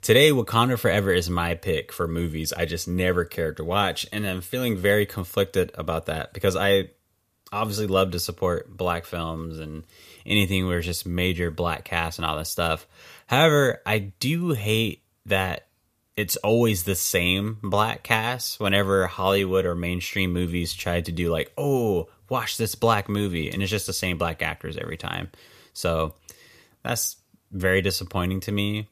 Today, Wakanda Forever is my pick for movies I just never cared to watch. And I'm feeling very conflicted about that because I obviously love to support black films and anything where it's just major black cast and all that stuff. However, I do hate that it's always the same black cast whenever Hollywood or mainstream movies try to do, like, oh, watch this black movie. And it's just the same black actors every time. So that's very disappointing to me.